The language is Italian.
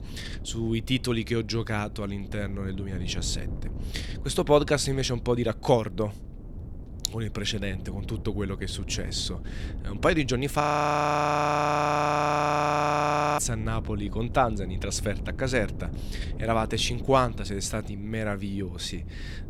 sui titoli che ho giocato all'interno del 2017. Questo podcast invece è un po' di raccordo. Con il precedente, con tutto quello che è successo, eh, un paio di giorni fa Pizza Napoli con Tanzani trasferta a Caserta. Eravate 50, siete stati meravigliosi, eh,